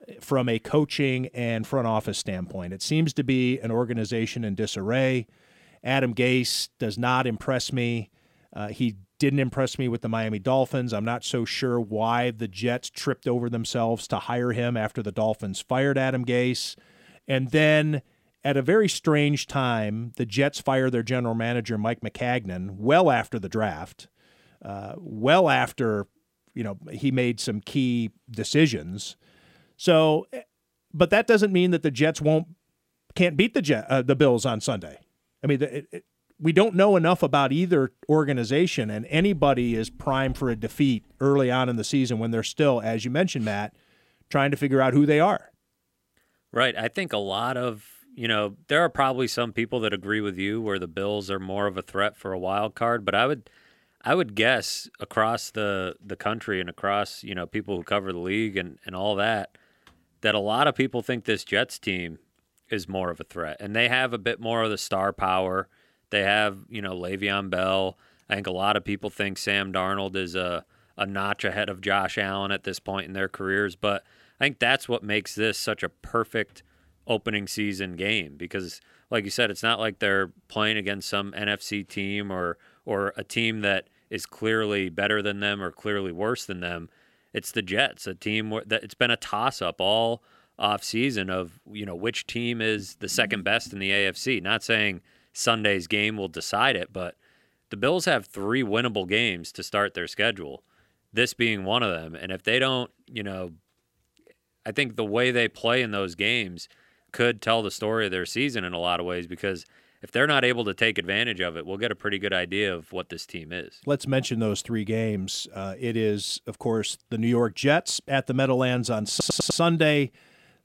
from a coaching and front office standpoint. It seems to be an organization in disarray. Adam Gase does not impress me. Uh, he didn't impress me with the Miami Dolphins. I'm not so sure why the Jets tripped over themselves to hire him after the Dolphins fired Adam Gase. And then at a very strange time, the Jets fire their general manager, Mike McCagnon, well after the draft, uh, well after you know he made some key decisions. So, but that doesn't mean that the Jets won't, can't beat the, Je- uh, the Bills on Sunday. I mean, the, it, it, we don't know enough about either organization, and anybody is primed for a defeat early on in the season when they're still, as you mentioned, Matt, trying to figure out who they are. Right, I think a lot of you know there are probably some people that agree with you where the Bills are more of a threat for a wild card, but I would, I would guess across the the country and across you know people who cover the league and and all that, that a lot of people think this Jets team is more of a threat, and they have a bit more of the star power. They have you know Le'Veon Bell. I think a lot of people think Sam Darnold is a a notch ahead of Josh Allen at this point in their careers, but. I think that's what makes this such a perfect opening season game because like you said it's not like they're playing against some NFC team or, or a team that is clearly better than them or clearly worse than them. It's the Jets, a team that it's been a toss up all offseason of, you know, which team is the second best in the AFC. Not saying Sunday's game will decide it, but the Bills have three winnable games to start their schedule, this being one of them, and if they don't, you know, i think the way they play in those games could tell the story of their season in a lot of ways because if they're not able to take advantage of it we'll get a pretty good idea of what this team is let's mention those three games uh, it is of course the new york jets at the meadowlands on sunday